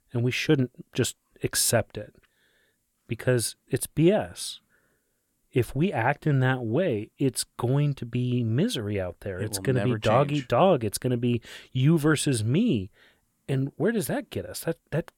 And we shouldn't just accept it because it's BS. If we act in that way, it's going to be misery out there. It it's will going never to be change. dog eat dog. It's going to be you versus me. And where does that get us? That